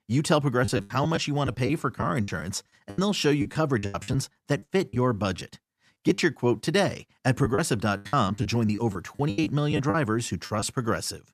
You tell Progressive how much you want to pay for car insurance, and they'll show you coverage options that fit your budget. Get your quote today at progressive.com to join the over 28 million drivers who trust Progressive.